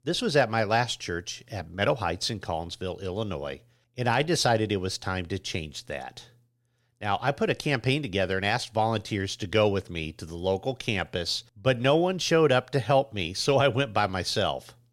This was at my last church at Meadow Heights in Collinsville, Illinois, and I decided it was time to change that. Now, I put a campaign together and asked volunteers to go with me to the local campus, but no one showed up to help me, so I went by myself.